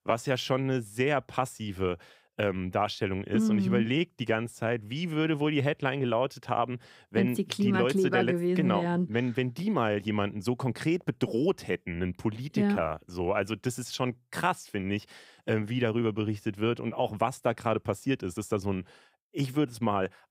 was ja schon eine sehr passive ähm, Darstellung ist. Mhm. Und ich überlege die ganze Zeit, wie würde wohl die Headline gelautet haben, wenn die, die Leute der Letten, gewesen genau wenn, wenn die mal jemanden so konkret bedroht hätten, einen Politiker. Ja. So, also das ist schon krass finde ich, äh, wie darüber berichtet wird und auch was da gerade passiert ist. Ist da so ein ich würde es mal